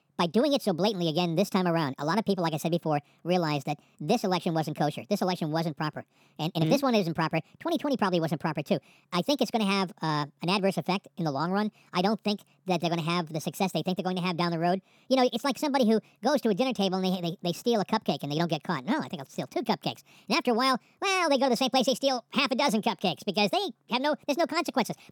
by doing it so blatantly again this time around, a lot of people, like I said before, realized that this election wasn't kosher. This election wasn't proper, and and mm. if this one isn't proper, 2020 probably wasn't proper too. I think it's going to have uh, an adverse effect in the long run. I don't think that they're going to have the success they think they're going to have down the road. You know, it's like somebody who. Goes to a dinner table and they they they steal a cupcake and they don't get caught. No, I think I'll steal two cupcakes. And after a while, well, they go to the same place. They steal half a dozen cupcakes because they have no there's no consequences.